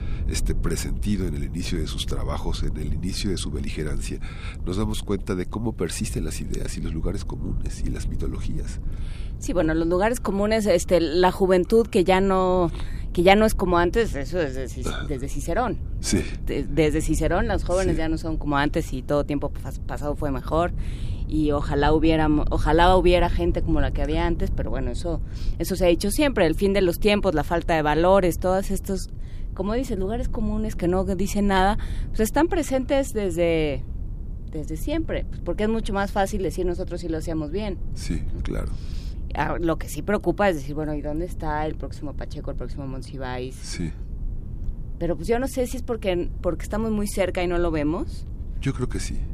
este presentido en el inicio de sus trabajos en el inicio de su beligerancia nos damos cuenta de cómo persisten las ideas y los lugares comunes y las mitologías. Sí, bueno, los lugares comunes, este, la juventud que ya no, que ya no es como antes, eso es desde Cicerón. Sí. Desde Cicerón las jóvenes sí. ya no son como antes y todo tiempo pasado fue mejor. Y ojalá hubiera, ojalá hubiera gente como la que había antes, pero bueno, eso, eso se ha dicho siempre, el fin de los tiempos, la falta de valores, todos estos, como dice, lugares comunes que no dicen nada, pues están presentes desde desde siempre, porque es mucho más fácil decir nosotros si lo hacemos bien. Sí, claro. Lo que sí preocupa es decir, bueno, ¿y dónde está el próximo Pacheco, el próximo Monsiváis? Sí. Pero pues yo no sé si es porque, porque estamos muy cerca y no lo vemos. Yo creo que sí.